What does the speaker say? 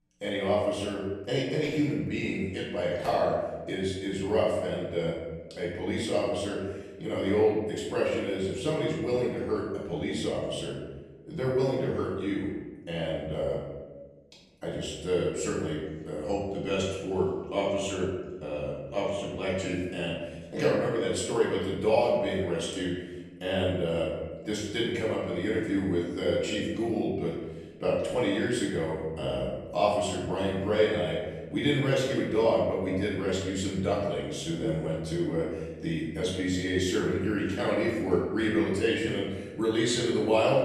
any officer, any, any human being hit by a car is, is rough. And uh, a police officer, you know, the old expression is if somebody's willing to hurt a police officer, they're willing to hurt you. And uh, I just uh, certainly uh, hope the best for officer, uh, officer Black Chief. And I think I remember that story about the dog being rescued. And uh, this didn't come up in the interview with uh, Chief Gould, but about 20 years ago, uh, Officer Brian Gray and I, we didn't rescue a dog, but we did rescue some ducklings who then went to uh, the SPCA serving Erie County for rehabilitation and release into the wild.